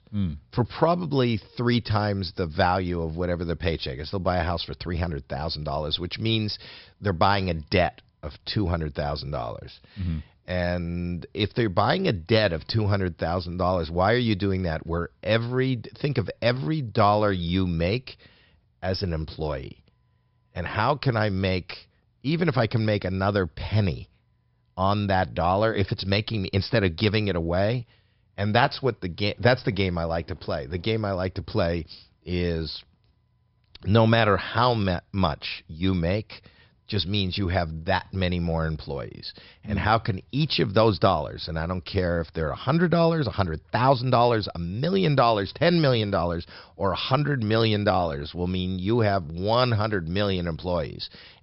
for probably three times the value of whatever their paycheck is they'll buy a house for $300,000 which means they're buying a debt of $200,000 mm-hmm. and if they're buying a debt of $200,000 why are you doing that where every, think of every dollar you make as an employee and how can i make even if i can make another penny on that dollar, if it's making instead of giving it away, and that's what the game that's the game I like to play. The game I like to play is no matter how ma- much you make, just means you have that many more employees. And how can each of those dollars, and I don't care if they're a hundred dollars, a hundred thousand dollars, a million dollars, ten million dollars, or a hundred million dollars, will mean you have 100 million employees.